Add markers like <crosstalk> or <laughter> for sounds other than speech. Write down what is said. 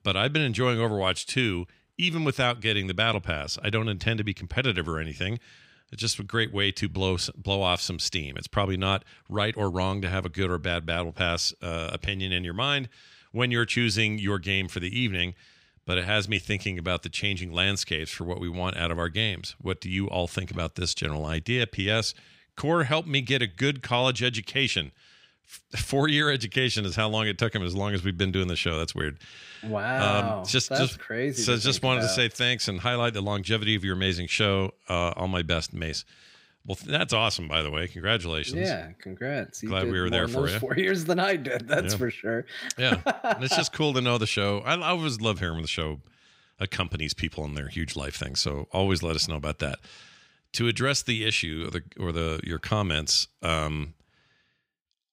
but I've been enjoying Overwatch 2 even without getting the battle pass. I don't intend to be competitive or anything. It's just a great way to blow blow off some steam. It's probably not right or wrong to have a good or bad battle pass uh, opinion in your mind when you're choosing your game for the evening." But it has me thinking about the changing landscapes for what we want out of our games. What do you all think about this general idea? P.S. Core helped me get a good college education. F- four year education is how long it took him, as long as we've been doing the show. That's weird. Wow. Um, just, That's just, crazy. So I just wanted about. to say thanks and highlight the longevity of your amazing show. Uh, all my best, Mace. Well, that's awesome, by the way. Congratulations! Yeah, congrats. You Glad we were there those for you. More years than I did, that's yeah. for sure. <laughs> yeah, and it's just cool to know the show. I always love hearing when the show accompanies people in their huge life things. So always let us know about that. To address the issue or the, or the your comments, um,